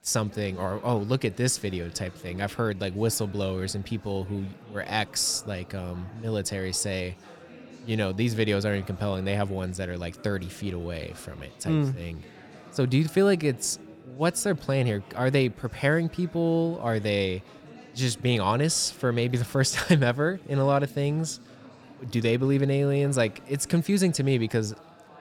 something or oh look at this video type thing i've heard like whistleblowers and people who were ex like um military say you know these videos aren't even compelling they have ones that are like 30 feet away from it type mm. thing so do you feel like it's what's their plan here are they preparing people are they just being honest for maybe the first time ever in a lot of things. Do they believe in aliens? Like it's confusing to me because